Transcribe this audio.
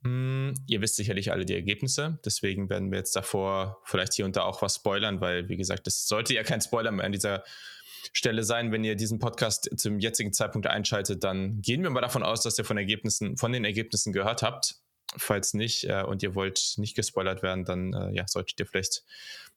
Mm, ihr wisst sicherlich alle die Ergebnisse, deswegen werden wir jetzt davor vielleicht hier und da auch was spoilern, weil wie gesagt, das sollte ja kein Spoiler mehr an dieser Stelle sein, wenn ihr diesen Podcast zum jetzigen Zeitpunkt einschaltet, dann gehen wir mal davon aus, dass ihr von, Ergebnissen, von den Ergebnissen gehört habt, falls nicht äh, und ihr wollt nicht gespoilert werden, dann äh, ja, solltet ihr vielleicht